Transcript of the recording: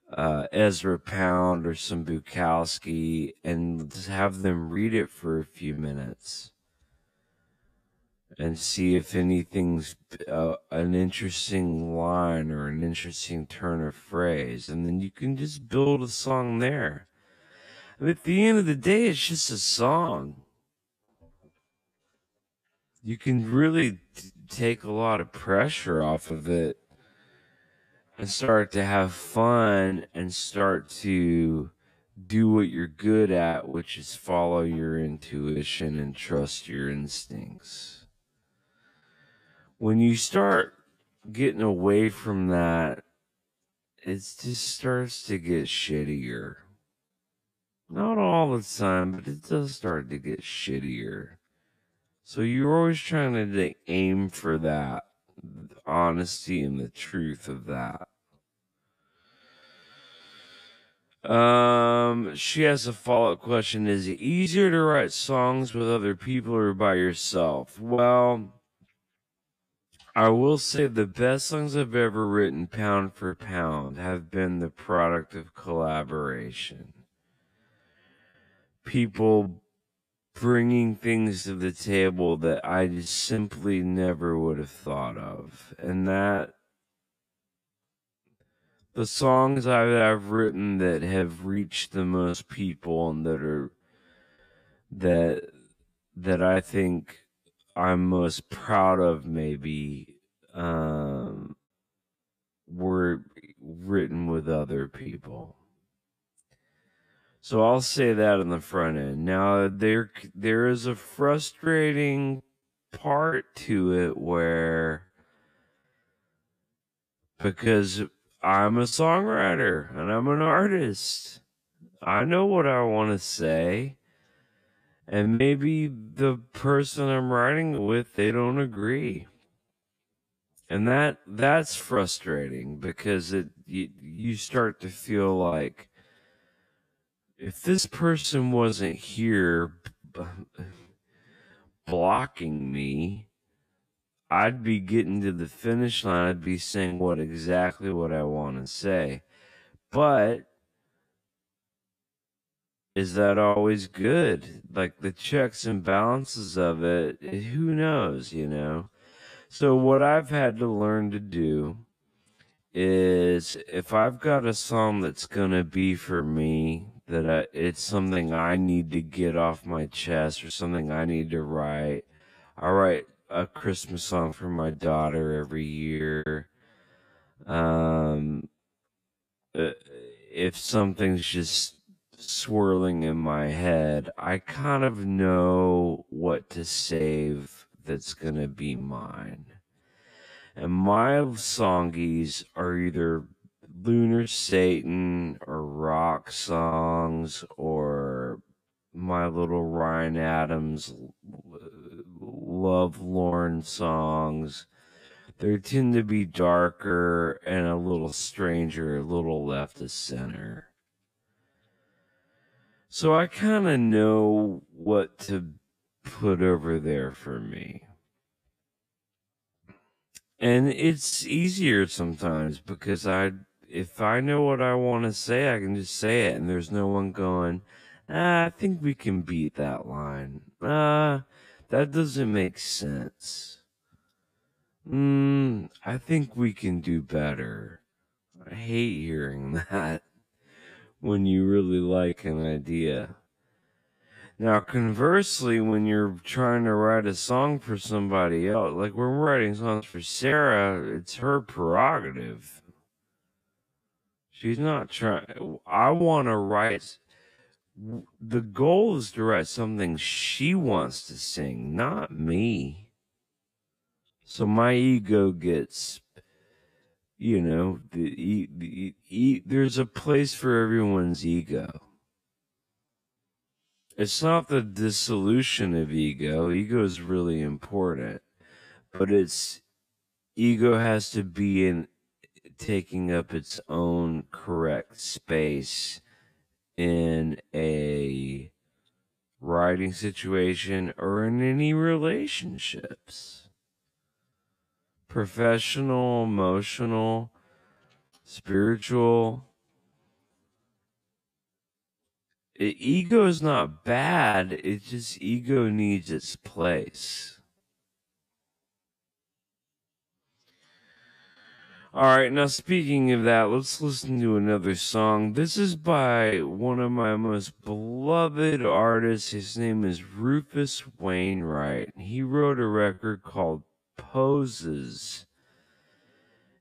uh, ezra pound or some bukowski and just have them read it for a few minutes and see if anything's uh, an interesting line or an interesting turn of phrase and then you can just build a song there and at the end of the day it's just a song you can really t- take a lot of pressure off of it and start to have fun and start to do what you're good at, which is follow your intuition and trust your instincts. When you start getting away from that, it just starts to get shittier. Not all the time, but it does start to get shittier. So you're always trying to de- aim for that the honesty and the truth of that. Um, she has a follow up question Is it easier to write songs with other people or by yourself? Well, I will say the best songs I've ever written, pound for pound, have been the product of collaboration. People bringing things to the table that I just simply never would have thought of, and that the songs I've written that have reached the most people and that are that that I think I'm most proud of maybe um, were written with other people. So I'll say that on the front end. Now there there is a frustrating part to it where because I'm a songwriter and I'm an artist, I know what I want to say, and maybe the person I'm writing it with they don't agree. And that, that's frustrating because it, you start to feel like if this person wasn't here blocking me, I'd be getting to the finish line. I'd be saying what exactly what I want to say. But is that always good? Like the checks and balances of it, who knows, you know? So, what I've had to learn to do is if I've got a song that's going to be for me, that it's something I need to get off my chest or something I need to write, I write a Christmas song for my daughter every year. Um, if something's just swirling in my head, I kind of know what to save that's gonna be mine. And my songies are either lunar Satan or rock songs or my little Ryan Adams love Lauren songs. They tend to be darker and a little stranger a little left of center. So I kind of know what to put over there for me. And it's easier sometimes because I if I know what I want to say, I can just say it and there's no one going ah, I think we can beat that line. Uh, that doesn't make sense. Mm, I think we can do better. I hate hearing that when you really like an idea. Now, conversely, when you're trying to write a song for somebody else, like when we're writing songs for Sarah, it's her prerogative. She's not trying, I want to write, the goal is to write something she wants to sing, not me. So my ego gets, you know, the, the, the, the, there's a place for everyone's ego. It's not the dissolution of ego. Ego is really important. But it's, ego has to be in taking up its own correct space in a, writing situation or in any relationships professional emotional spiritual ego is not bad it just ego needs its place all right now speaking of that let's listen to another song this is by one of my most beloved artists his name is rufus wainwright he wrote a record called poses